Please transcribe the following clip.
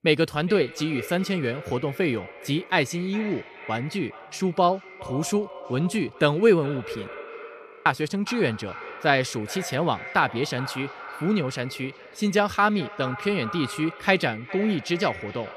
每个团队给予三千元活动费用及爱心衣物、玩具、书包、图书、文具等慰问物品。大学生志愿者在暑期前往大别山区、伏牛山区、新疆哈密等偏远地区开展公益支教活动